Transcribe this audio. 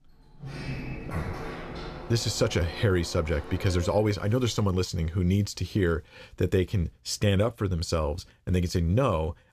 Um, this is such a hairy subject because there's always i know there's someone listening who needs to hear that they can stand up for themselves and they can say no